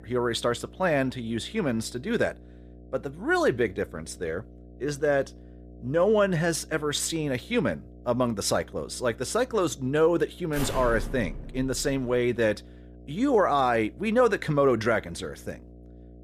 He already starts to plan to use humans to do that. But the really big difference there is that. No one has ever seen a human among the cyclos. Like the cyclos know that humans are a thing in the same way that you or I, we know that Komodo dragons are a thing,